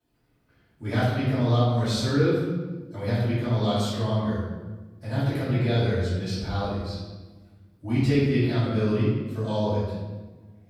We have to become a lot more assertive and we have to become a lot stronger and have to come together as municipalities. We take the accountability for all of it.